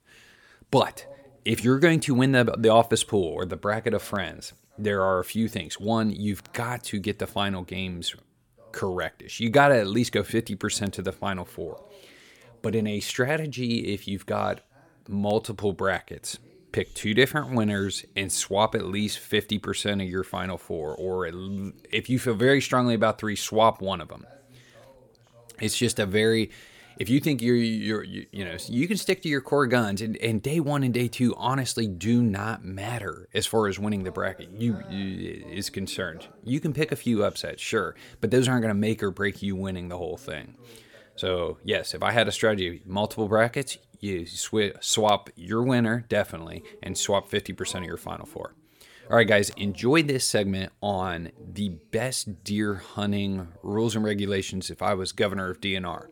But if you're going to win the the office pool or the bracket of friends, there are a few things. One, you've got to get the final games correctish. You got to at least go 50% to the final four. But in a strategy, if you've got multiple brackets, pick two different winners and swap at least 50% of your final four. Or least, if you feel very strongly about three, swap one of them. It's just a very if you think you're, you're' you know you can stick to your core guns and, and day one and day two honestly do not matter as far as winning the bracket you, you is concerned. You can pick a few upsets, sure, but those aren't gonna make or break you winning the whole thing. So yes, if I had a strategy multiple brackets, you sw- swap your winner definitely and swap 50% of your final four. All right, guys, enjoy this segment on the best deer hunting rules and regulations if I was governor of DNR.